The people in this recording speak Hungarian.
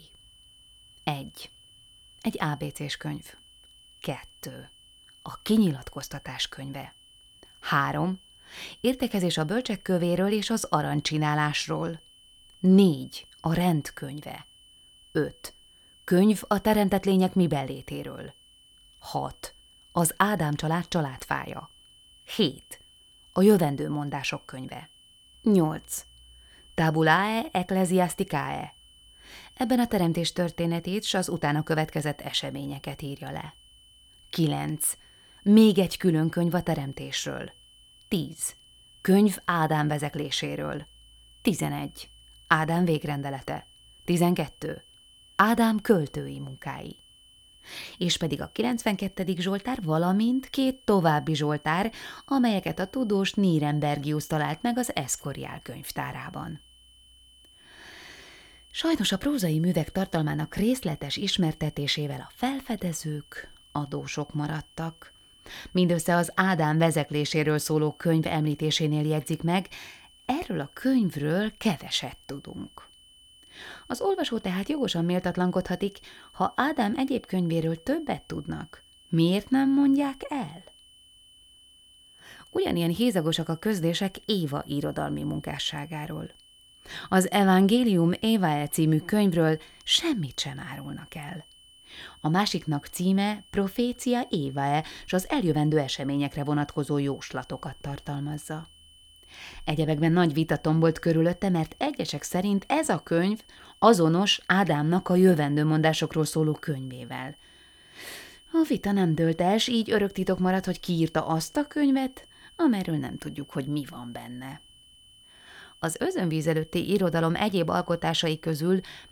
1. Egy, Egy ABC-könyv, 2. A Kinyilatkoztatás könyve, 3. Értekezés a bölcsek kövéről és az arancsinálásról, 4. A rendkönyve, 5. Könyv a teremtett lények mi belétéről, 6. Az Ádám család családfája. 7. A jövendő mondások könyve. 8. Tabulae Ecclesiasticae. Ebben a teremtés történetét s az utána következett eseményeket írja le. 9. Még egy külön könyv a teremtésről. 10. Könyv Ádám vezekléséről. 11. Ádám végrendelete. 12. Ádám költői munkái. És pedig a 92. zsoltár, valamint két további zsoltár, amelyeket a tudós Nierenbergiusz talált meg az Eszkoriál könyvtárában. Sajnos a prózai művek tartalmának részletes ismertetésével a felfedezők adósok maradtak. Mindössze az Ádám vezetéséről szóló könyv említésénél jegyzik meg, erről a könyvről keveset tudunk. Az olvasó tehát jogosan méltatlankodhatik, ha Ádám egyéb könyvéről többet tudnak. Miért nem mondják el? Ugyanilyen hézagosak a közdések Éva irodalmi munkásságáról. Az Evangélium Éva -e című könyvről semmit sem árulnak el. A másiknak címe Profécia Éva-e, és az eljövendő eseményekre vonatkozó jóslatokat tartalmazza. Egyebekben nagy vita tombolt körülötte, mert egyesek szerint ez a könyv azonos Ádámnak a jövendőmondásokról szóló könyvével. A vita nem dölt el, s így örök titok maradt, hogy kiírta azt a könyvet, amelyről nem tudjuk, hogy mi van benne. Az özönvíz előtti irodalom egyéb alkotásai közül